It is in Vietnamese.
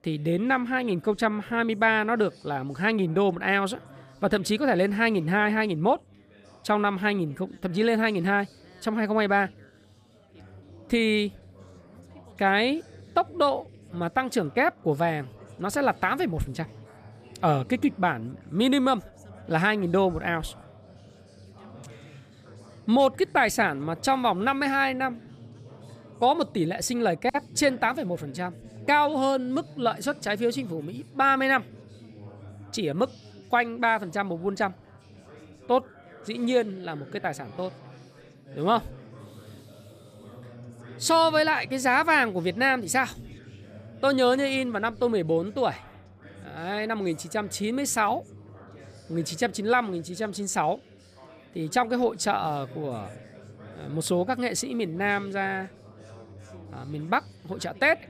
Thì đến năm 2023 Nó được là 2 000 đô một ounce Và thậm chí có thể lên 2002, 2001 Trong năm 2000 Thậm chí lên 2002 Trong 2023 Thì Cái tốc độ Mà tăng trưởng kép của vàng Nó sẽ là 8,1% Ở cái kịch bản minimum Là 2.000 đô một ounce một cái tài sản mà trong vòng 52 năm có một tỷ lệ sinh lời kép trên 8,1%, cao hơn mức lợi suất trái phiếu chính phủ Mỹ 30 năm, chỉ ở mức quanh 3% một trăm. Tốt, dĩ nhiên là một cái tài sản tốt. Đúng không? So với lại cái giá vàng của Việt Nam thì sao? Tôi nhớ như in vào năm tôi 14 tuổi, Đấy, năm 1996, 1995, 1996, thì trong cái hội trợ của một số các nghệ sĩ miền Nam ra à, miền Bắc, hội trợ Tết,